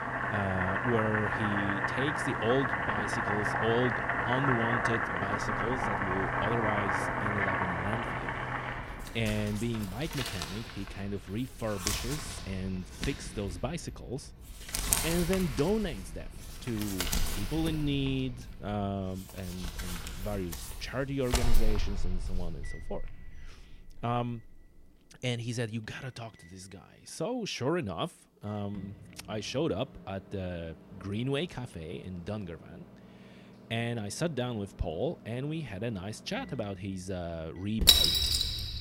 where he takes the old bicycles old unwanted bicycles that will otherwise end up in a landfill and being bike mechanic he kind of refurbishes and fixes those bicycles and then donates them to people in need um, and, and various charity organizations and so on and so forth um, and he said you gotta talk to this guy so sure enough um, i showed up at the greenway cafe in dungarvan and i sat down with paul and we had a nice chat about his uh, rebike.